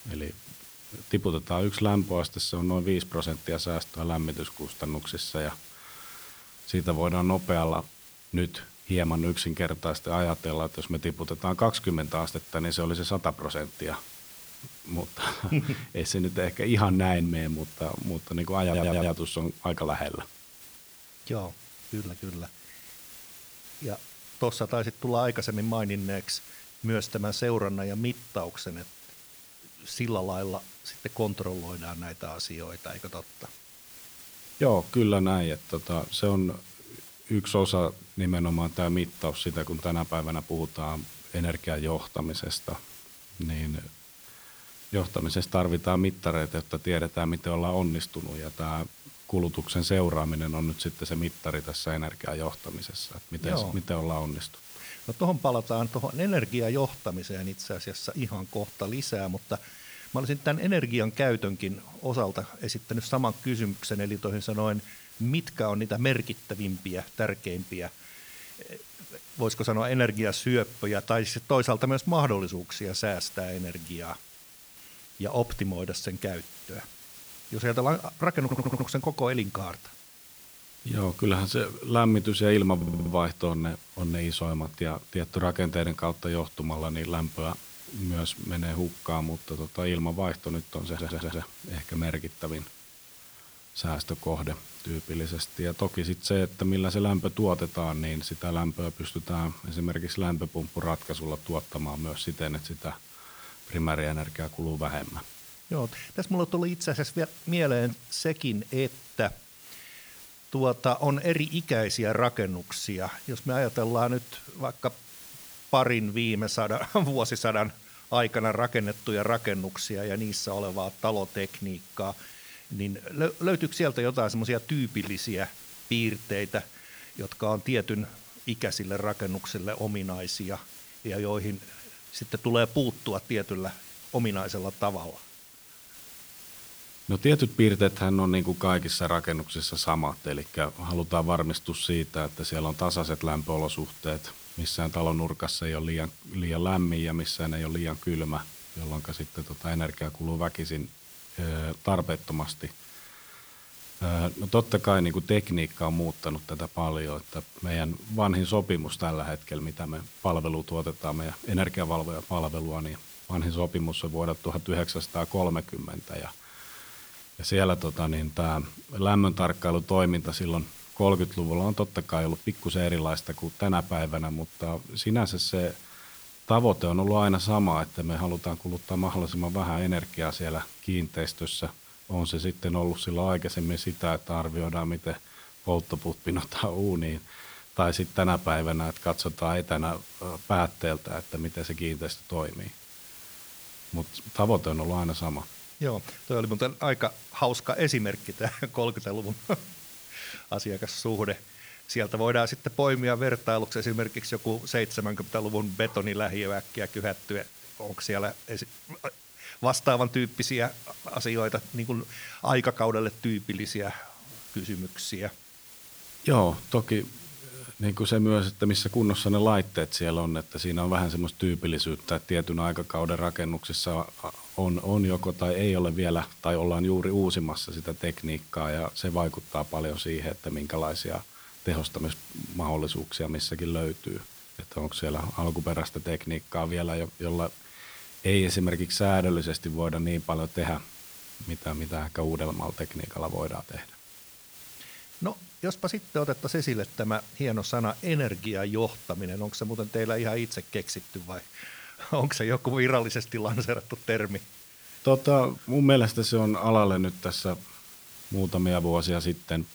eli tiputetaan yksi lämpöaste, se on noin 5 prosenttia säästöä lämmityskustannuksissa ja siitä voidaan nopealla nyt hieman yksinkertaisesti ajatella, että jos me tiputetaan 20 astetta, niin se oli se 100 prosenttia. Mutta ei se nyt ehkä ihan näin mene, mutta, mutta niin kuin ajatus on aika lähellä. Joo, kyllä, kyllä. Ja tuossa taisi tulla aikaisemmin maininneeksi myös tämän seurannan ja mittauksen, että sillä lailla sitten kontrolloidaan näitä asioita, eikö totta? Joo, kyllä näin. Että tota, se on yksi osa nimenomaan tämä mittaus, sitä kun tänä päivänä puhutaan energiajohtamisesta, niin johtamisessa tarvitaan mittareita, jotta tiedetään, miten ollaan onnistunut. Ja tämä Kulutuksen seuraaminen on nyt sitten se mittari tässä energiajohtamisessa, että miten, miten ollaan onnistuttu. No, tuohon palataan, tuohon energiajohtamiseen itse asiassa ihan kohta lisää, mutta mä olisin tämän energian käytönkin osalta esittänyt saman kysymyksen, eli toisin sanoen, mitkä on niitä merkittävimpiä, tärkeimpiä, voisiko sanoa energiasyöppöjä tai toisaalta myös mahdollisuuksia säästää energiaa ja optimoida sen käyttöä. Jos ajatellaan rakennuksen koko elinkaarta. Joo, kyllähän se lämmitys ja ilmanvaihto on ne, on ne isoimmat ja tietty rakenteiden kautta johtumalla niin lämpöä myös menee hukkaan, mutta tota ilmanvaihto nyt on se ehkä merkittävin säästökohde tyypillisesti. Ja toki sitten se, että millä se lämpö tuotetaan, niin sitä lämpöä pystytään esimerkiksi lämpöpumppuratkaisulla tuottamaan myös siten, että sitä primäärienergiaa kuluu vähemmän. Joo. Tässä mulle tuli itse asiassa mieleen sekin, että tuota, on eri ikäisiä rakennuksia. Jos me ajatellaan nyt vaikka parin viime sadan, vuosisadan aikana rakennettuja rakennuksia ja niissä olevaa talotekniikkaa, niin löytyy sieltä jotain semmoisia tyypillisiä piirteitä, jotka on tietyn ikäisille rakennuksille ominaisia ja joihin sitten tulee puuttua tietyllä ominaisella tavalla? No tietyt piirteethän on niin kuin kaikissa rakennuksissa samat, eli halutaan varmistua siitä, että siellä on tasaiset lämpöolosuhteet, missään talon nurkassa ei ole liian, liian lämmin ja missään ei ole liian kylmä, jolloin tuota energiaa kuluu väkisin ee, tarpeettomasti. Eee, no totta kai niin kuin tekniikka on muuttanut tätä paljon, että meidän vanhin sopimus tällä hetkellä, mitä me palvelu tuotetaan, meidän energiavalvoja palvelua, niin vanhin sopimus on vuodelta 1930 ja ja siellä tota, niin, tämä lämmöntarkkailutoiminta silloin 30-luvulla on totta kai ollut pikkusen erilaista kuin tänä päivänä, mutta sinänsä se tavoite on ollut aina sama, että me halutaan kuluttaa mahdollisimman vähän energiaa siellä kiinteistössä. On se sitten ollut sillä aikaisemmin sitä, että arvioidaan miten polttopuut ottaa uuniin, tai sitten tänä päivänä, että katsotaan etänä päätteeltä, että miten se kiinteistö toimii. Mutta tavoite on ollut aina sama. Joo, tuo oli mun aika hauska esimerkki, tämä 30-luvun asiakassuhde. Sieltä voidaan sitten poimia vertailuksi esimerkiksi joku 70-luvun betoni kyhättyä. Onko siellä esi- vastaavan tyyppisiä asioita, niin kuin aikakaudelle tyypillisiä kysymyksiä? Joo, toki niin kuin se myös, että missä kunnossa ne laitteet siellä on, että siinä on vähän semmoista tyypillisyyttä, että tietyn aikakauden rakennuksissa on, on, joko tai ei ole vielä tai ollaan juuri uusimassa sitä tekniikkaa ja se vaikuttaa paljon siihen, että minkälaisia tehostamismahdollisuuksia missäkin löytyy, että onko siellä alkuperäistä tekniikkaa vielä, jolla ei esimerkiksi säädöllisesti voida niin paljon tehdä, mitä, mitä ehkä uudemmalla tekniikalla voidaan tehdä. No jospa sitten otettaisiin esille tämä hieno sana energiajohtaminen. Onko se muuten teillä ihan itse keksitty vai onko se joku virallisesti lanseerattu termi? Tota, mun mielestä se on alalle nyt tässä muutamia vuosia sitten